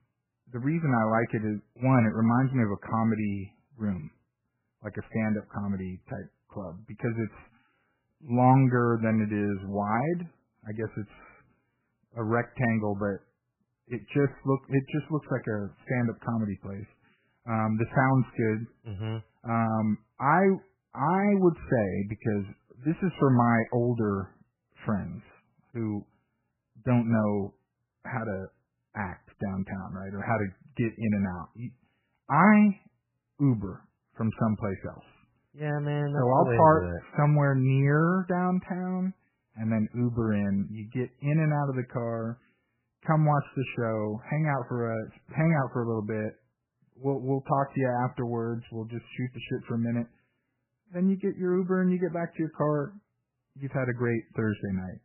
The reason I like it is one, it reminds me of a comedy room, like a stand-up comedy type club because it's longer than it is wide. I guess it's a rectangle, but it just look it just looks like a stand-up comedy place um the sounds good mm-hmm. um i i would say because this is for my older friends who don't know how to act downtown right or how to get in and out i uber from someplace else yeah man that's so the i'll way park to do it. somewhere near downtown and then uber in you get in and out of the car come watch the show hang out for a hang out for a little bit we we'll, we'll talk to you afterwards. We'll just shoot the shit for a minute, then you get your Uber and you get back to your car. You've had a great Thursday night.